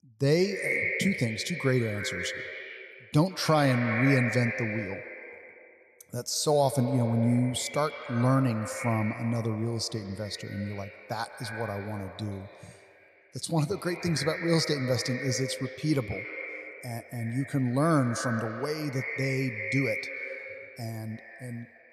They uh, two things, two great answers. Don't try and reinvent the wheel. That's so often, you know when you start learning from another real estate investor and you're like, that is what I want to do, that's one of the great things about real estate investing is it's repeatable and, and you can learn from the way that they do it. And and